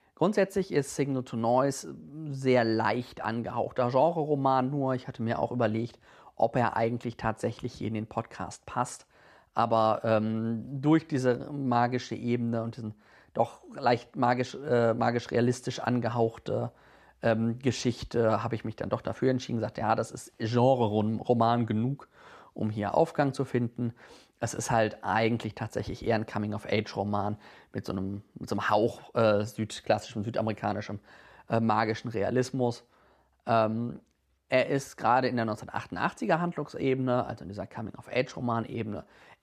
Grundsätzlich ist Signal to Noise sehr leicht angehauchter Genre-Roman nur. Ich hatte mir auch überlegt, ob er eigentlich tatsächlich hier in den Podcast passt. Aber ähm, durch diese magische Ebene und diesen... Doch leicht magisch, äh, magisch realistisch angehauchte ähm, Geschichte habe ich mich dann doch dafür entschieden, gesagt: Ja, das ist Genre-Roman genug, um hier Aufgang zu finden. Es ist halt eigentlich tatsächlich eher ein Coming-of-Age-Roman mit so einem, mit so einem Hauch äh, südklassischem südamerikanischem äh, magischen Realismus. Ähm, er ist gerade in der 1988er Handlungsebene, also in dieser Coming of Age ebene